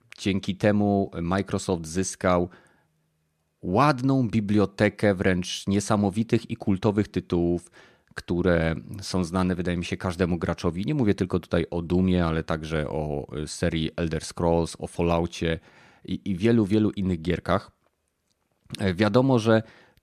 Dzięki temu Microsoft zyskał ładną bibliotekę wręcz niesamowitych i kultowych tytułów. Które są znane, wydaje mi się, każdemu graczowi, nie mówię tylko tutaj o Dumie, ale także o serii Elder Scrolls, o Falloutie i, i wielu, wielu innych gierkach. Wiadomo, że